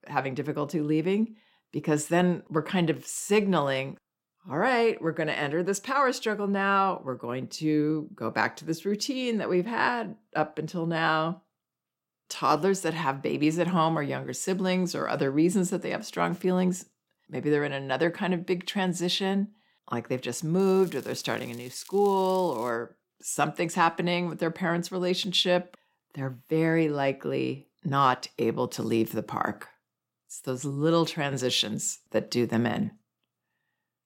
having difficulty leaving because then we're kind of signaling all right, we're going to enter this power struggle now. We're going to go back to this routine that we've had up until now. Toddlers that have babies at home or younger siblings or other reasons that they have strong feelings, maybe they're in another kind of big transition, like they've just moved or they're starting a new school or something's happening with their parents' relationship. They're very likely not able to leave the park. It's those little transitions that do them in.